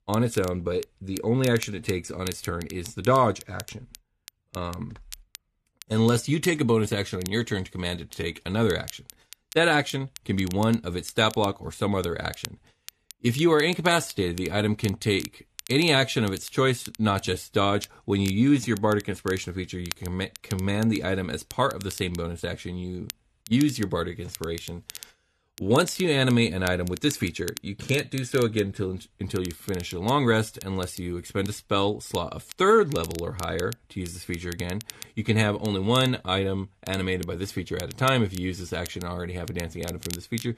on its own, but the only action it takes on its turn is the dodge action. Um, unless you take a bonus action on your turn to command it to take another action, that action can be one of its stat block or some other action. If you are incapacitated, the item can take any action of its choice, not just dodge. When you use your Bardic Inspiration feature, you can command the item as part of the same bonus action you use your Bardic Inspiration. Once you animate an item with this feature, you can't do so again until, until you finish a long rest unless you expend a spell slot of third level or higher to use this feature again. You can have only one item animated by this feature at a time. If you use this action and already have a dancing item from this feature,